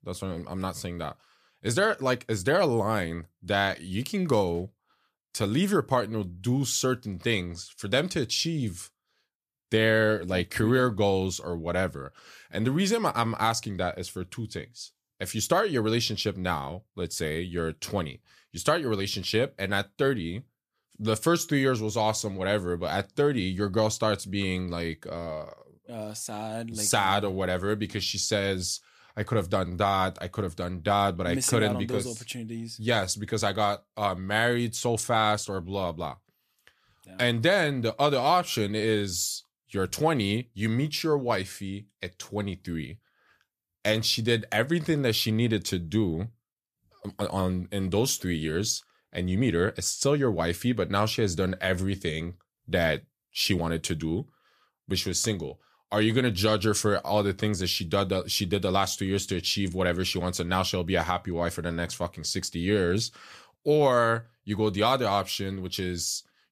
That's why I'm, I'm not saying that. Is there like, is there a line that you can go to leave your partner do certain things for them to achieve their like career goals or whatever? And the reason I'm asking that is for two things. If you start your relationship now, let's say you're 20, you start your relationship, and at 30, the first three years was awesome, whatever. But at 30, your girl starts being like, uh, uh, sad, sad, like, or whatever, because she says, "I could have done that, I could have done that, but I couldn't because those opportunities." Yes, because I got uh, married so fast, or blah blah. Damn. And then the other option is you're 20, you meet your wifey at 23. And she did everything that she needed to do on, on in those three years. And you meet her; it's still your wifey, but now she has done everything that she wanted to do, which was single. Are you gonna judge her for all the things that she did? That she did the last two years to achieve whatever she wants, and now she'll be a happy wife for the next fucking sixty years, or you go the other option, which is